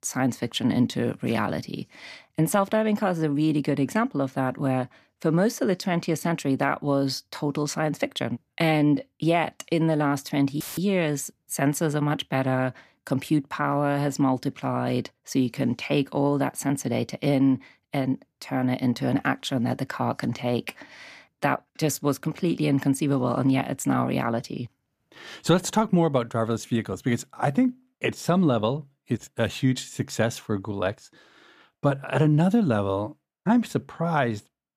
science fiction into reality. and self-driving cars is a really good example of that, where for most of the 20th century, that was total science fiction. and yet, in the last 20 years, sensors are much better, compute power has multiplied, so you can take all that sensor data in and turn it into an action that the car can take. That just was completely inconceivable and yet it's now a reality. So let's talk more about driverless vehicles because I think at some level it's a huge success for Google X, But at another level, I'm surprised